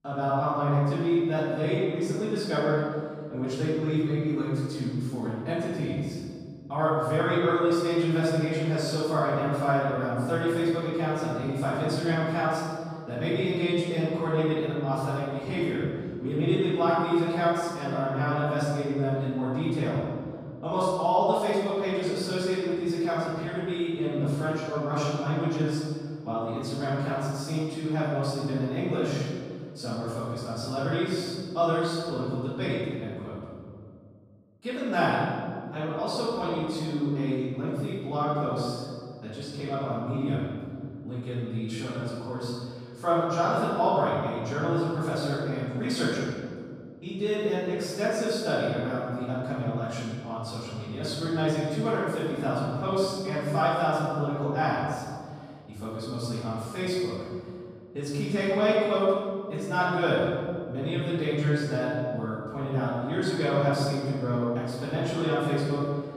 about online activity that they recently discovered and which they believe may be linked to foreign entities. Our very early stage investigation has so far identified around 30 Facebook accounts and 85 Instagram accounts that may be engaged in coordinated and authentic behavior. We immediately blocked these accounts and are now investigating them in more detail almost all the facebook pages associated with these accounts appear to be in the french or russian languages while the instagram accounts seem to have mostly been in english some were focused on celebrities others political debate end quote given that i would also point you to a lengthy blog post that just came up on medium link in the show notes of course from jonathan albright a journalism professor and researcher he did an extensive study around the upcoming election on social media scrutinizing 250000 posts and 5000 political ads he focused mostly on facebook his key takeaway quote it's not good many of the dangers that were pointed out years ago have seemed to grow exponentially on facebook